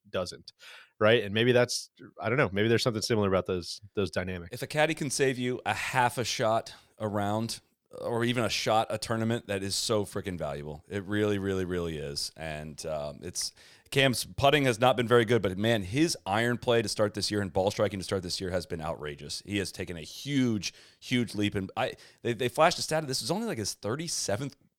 doesn't. Right, and maybe that's I don't know. Maybe there's something similar about those those dynamics. If a caddy can save you a half a shot around, or even a shot a tournament, that is so freaking valuable. It really, really, really is. And um, it's Cam's putting has not been very good, but man, his iron play to start this year and ball striking to start this year has been outrageous. He has taken a huge, huge leap, and I they, they flashed a stat that this was only like his 37th